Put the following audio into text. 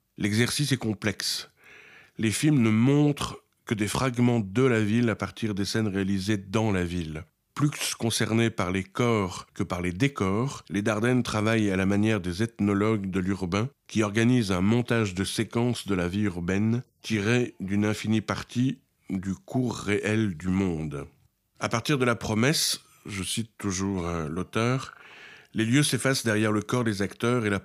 L'exercice est complexe. Les films ne montrent que des fragments de la ville à partir des scènes réalisées dans la ville. Plus concernés par les corps que par les décors, les Dardennes travaillent à la manière des ethnologues de l'urbain qui organisent un montage de séquences de la vie urbaine tirées d'une infinie partie du cours réel du monde. À partir de la promesse, je cite toujours l'auteur, les lieux s'effacent derrière le corps des acteurs et la